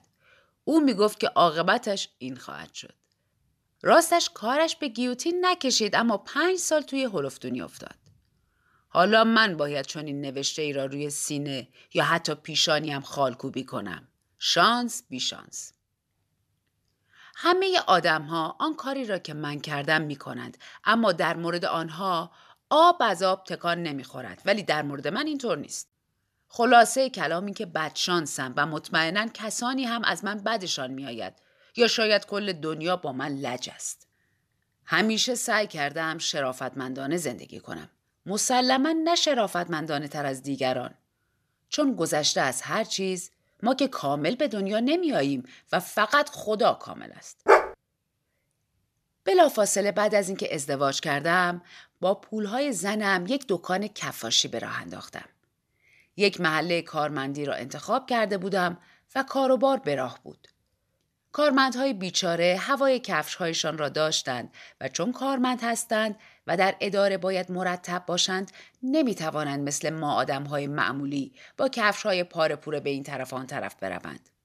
او میگفت که عاقبتش این خواهد شد. راستش کارش به گیوتین نکشید اما پنج سال توی هلفتونی افتاد. حالا من باید چون این نوشته ای را روی سینه یا حتی پیشانی هم خالکوبی کنم. شانس بی شانس. همه آدم ها آن کاری را که من کردم می کند اما در مورد آنها آب از آب تکان نمیخورد. ولی در مورد من اینطور نیست. خلاصه ای کلام این که بدشانسم و مطمئنا کسانی هم از من بدشان میآید یا شاید کل دنیا با من لج است همیشه سعی کردم شرافتمندانه زندگی کنم مسلما نه شرافتمندانه تر از دیگران چون گذشته از هر چیز ما که کامل به دنیا نمیاییم و فقط خدا کامل است بلافاصله بعد از اینکه ازدواج کردم با پولهای زنم یک دکان کفاشی به راه انداختم یک محله کارمندی را انتخاب کرده بودم و کاروبار به راه بود کارمندهای بیچاره هوای کفشهایشان را داشتند و چون کارمند هستند و در اداره باید مرتب باشند نمیتوانند مثل ما آدمهای معمولی با کفشهای پارپوره به این طرفان طرف آن طرف بروند